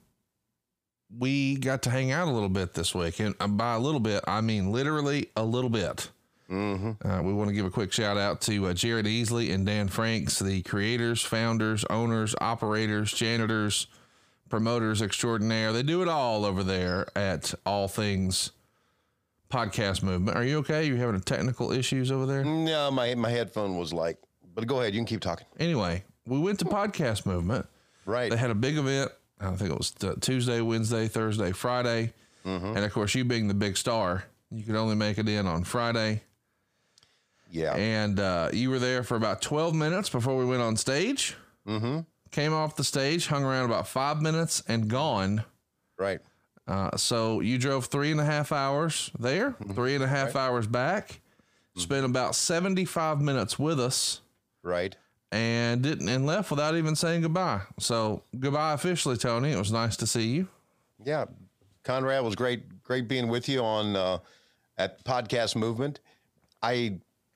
we got to hang out a little bit this week, and by a little bit, I mean literally a little bit. Mm-hmm. Uh, we want to give a quick shout out to uh, Jared Easley and Dan Franks, the creators, founders, owners, operators, janitors, promoters extraordinaire. They do it all over there at All Things Podcast Movement. Are you okay? Are you having a technical issues over there? No, my my headphone was like. But go ahead, you can keep talking. Anyway, we went to Podcast Movement. Right, they had a big event. I think it was t- Tuesday, Wednesday, Thursday, Friday, mm-hmm. and of course, you being the big star, you could only make it in on Friday, yeah, and uh you were there for about twelve minutes before we went on stage,-, mm-hmm. came off the stage, hung around about five minutes, and gone right, uh, so you drove three and a half hours there, mm-hmm. three and a half right. hours back, mm-hmm. spent about seventy five minutes with us, right. And didn't and left without even saying goodbye. So goodbye officially, Tony. It was nice to see you. Yeah, Conrad it was great. Great being with you on uh, at Podcast Movement. I